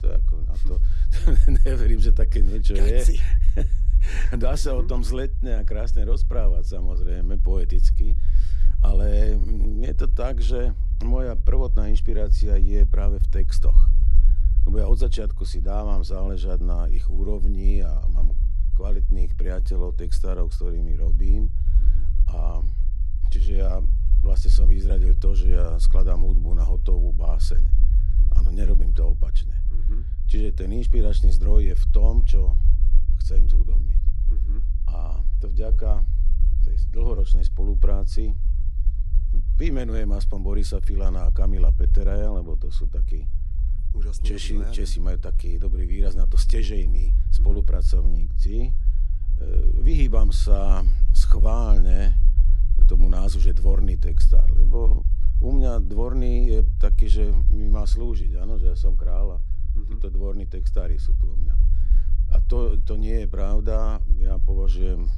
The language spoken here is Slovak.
ako na to, to neverím, že také niečo ja je. Si. Dá sa uh-huh. o tom zletne a krásne rozprávať samozrejme, poeticky. Ale je to tak, že moja prvotná inšpirácia je práve v textoch. Lebo ja od začiatku si dávam záležať na ich úrovni a mám kvalitných priateľov, textárov, s ktorými robím. Uh-huh. A Čiže ja vlastne som vyzradil to, že ja skladám hudbu na hotovú báseň. Áno, nerobím to opačne. Uh-huh. Čiže ten inšpiračný zdroj je v tom, čo chcem zhudobniť. Uh-huh. A to vďaka tej dlhoročnej spolupráci. Vymenujem aspoň Borisa Filana a Kamila Petera, lebo to sú takí česi, majú taký dobrý výraz na to stežejní spolupracovníci. Vyhýbam sa schválne tomu názu, že dvorný textár. Lebo u mňa dvorný je taký, že mi má slúžiť. Ano, že ja som kráľ a to dvorný textári sú tu u mňa. A to, to nie je pravda. Ja považujem